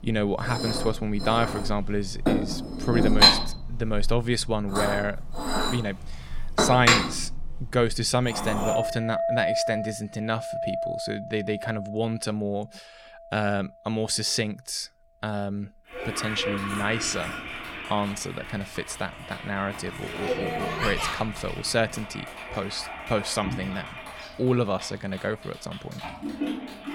you know what happens to us when we die for example is is probably the most the most obvious one where you know science goes to some extent but often that, that extent isn't enough for people so they, they kind of want a more um, a more succinct um, potentially nicer answer that kind of fits that that narrative or, or, or creates comfort or certainty post post something that all of us are going to go through at some point